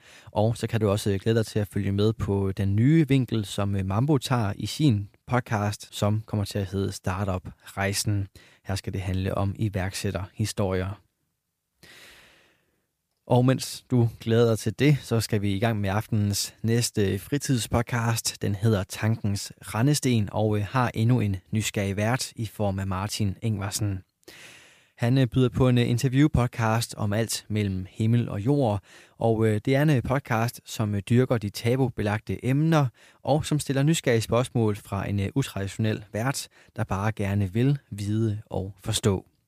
og så kan du også glæde dig til at følge med på den nye vinkel, som Mambo tager i sin podcast, som kommer til at hedde Startup Rejsen. Her skal det handle om iværksætterhistorier. Og mens du glæder dig til det, så skal vi i gang med aftenens næste fritidspodcast. Den hedder Tankens Randesten og har endnu en nysgerrig vært i form af Martin Engvarsen. Han byder på en interviewpodcast om alt mellem himmel og jord. Og det er en podcast, som dyrker de tabubelagte emner og som stiller nysgerrige spørgsmål fra en utraditionel vært, der bare gerne vil vide og forstå.